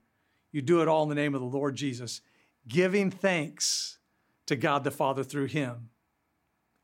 you do it all in the name of the Lord Jesus. Giving thanks. To God the Father through Him.